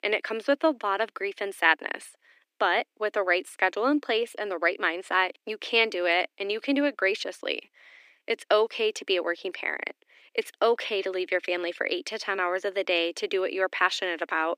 and it comes with a lot of grief and sadness. But with the right schedule in place and the right mindset, you can do it and you can do it graciously. It's okay to be a working parent. It's okay to leave your family for eight to ten hours of the day to do what you are passionate